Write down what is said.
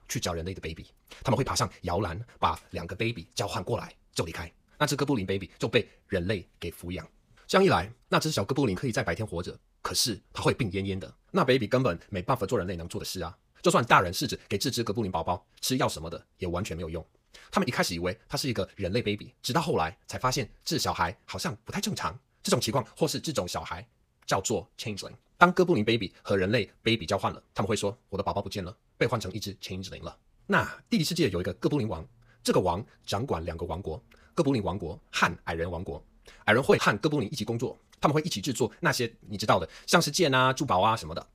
去找人类的 baby。他们会爬上摇篮，把两个 baby 交换过来就离开。那只哥布林 baby 就被人类给抚养。这样一来，那只小哥布林可以在白天活着，可是他会病恹恹的。那 baby 根本没办法做人类能做的事啊！就算大人试着给这只哥布林宝宝吃药什么的，也完全没有用。他们一开始以为他是一个人类 baby。直到后来才发现，这小孩好像不太正常。这种情况或是这种小孩叫做 changeling。当哥布林 baby 和人类 baby 交换了，他们会说：“我的宝宝不见了，被换成一只 changeling 了。那”那地理世界有一个哥布林王，这个王掌管两个王国：哥布林王国和矮人王国。矮人会和哥布林一起工作。他们会一起制作那些你知道的，像是剑啊、珠宝啊什么的